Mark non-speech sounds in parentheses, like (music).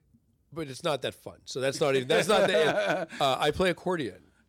but it's not that fun. So that's not even that's not (laughs) the, uh, I play accordion.